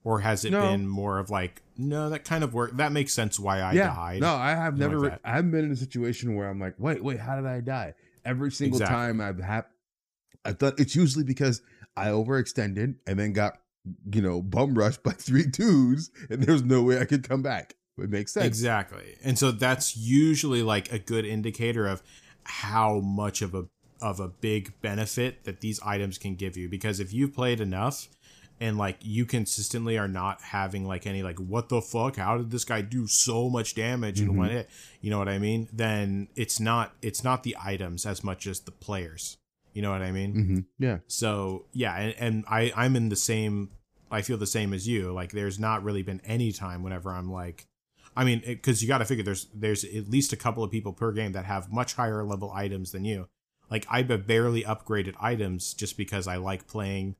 or has it no. been more of like no that kind of work that makes sense why i yeah. died no i have something never like re- i have not been in a situation where i'm like wait wait how did i die every single exactly. time i've had i thought it's usually because i overextended and then got you know, bum rush by three twos and there's no way I could come back. But it makes sense exactly, and so that's usually like a good indicator of how much of a of a big benefit that these items can give you. Because if you have played enough, and like you consistently are not having like any like what the fuck, how did this guy do so much damage mm-hmm. and what it, you know what I mean? Then it's not it's not the items as much as the players. You know what I mean? Mm-hmm. Yeah. So yeah, and, and I I'm in the same i feel the same as you like there's not really been any time whenever i'm like i mean because you gotta figure there's there's at least a couple of people per game that have much higher level items than you like i've barely upgraded items just because i like playing